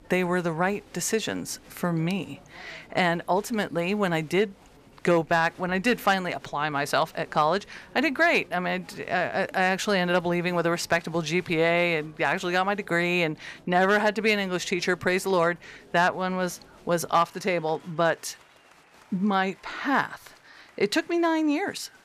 They were the right decisions for me. And ultimately, when I did go back, when I did finally apply myself at college, I did great. I mean, I, I actually ended up leaving with a respectable GPA and actually got my degree, and never had to be an English teacher. Praise the Lord! That one was was off the table. But my path. It took me nine years.